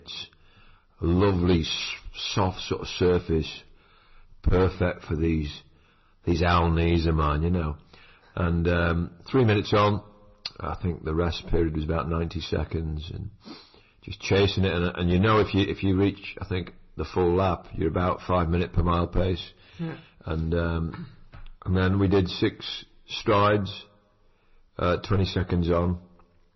A lovely s- soft sort of surface, perfect for these these owl knees of mine, you know. And um, three minutes on, I think the rest period was about ninety seconds, and just chasing it. And, and you know, if you if you reach, I think the full lap, you're about five minute per mile pace, yeah. and um, And then we did six strides, uh, 20 seconds on.